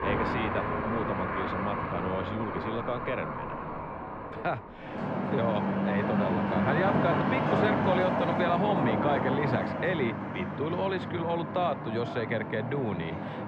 Eikä siitä muutaman kilsan matkaa nyt olisi julkisillakaan kerännyt enää. Joo, ei todellakaan. Hän jatkaa, että pikkuserkko oli ottanut vielä hommiin kaiken lisäksi, eli vittuilu olisi kyllä ollut taattu, jos ei kerkee duuniin.